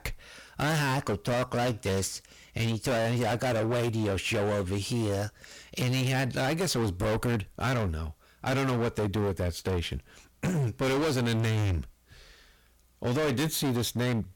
a hack will talk like this and he told me, I got a radio show over here, and he had I guess it was brokered, I don't know. I don't know what they do at that station. but it wasn't a name. although I did see this name